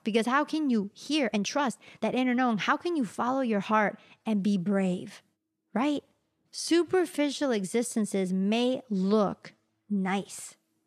Because how can you hear and trust that inner knowing? How can you follow your heart and be brave, right? Superficial existences may look nice.